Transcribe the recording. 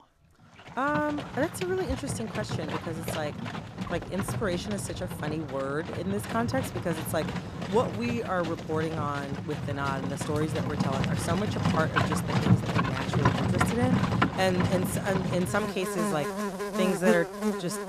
um that's a really interesting question because it's like like, inspiration is such a funny word in this context because it's, like, what we are reporting on with The on and the stories that we're telling are so much a part of just the things that we're naturally interested in. And, and, and in some cases, like, things that are just,